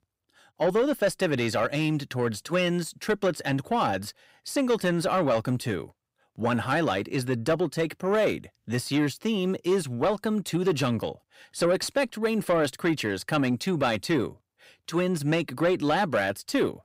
although the festivities are aimed towards twins triplets and quads singletons are welcome too. One highlight is the Double Take Parade. This year's theme is Welcome to the Jungle. So expect rainforest creatures coming two by two. Twins make great lab rats, too.